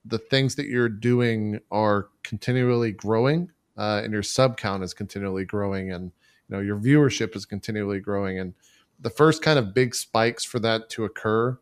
the things that you're doing are continually growing, uh, and your sub count is continually growing, and you know your viewership is continually growing, and the first kind of big spikes for that to occur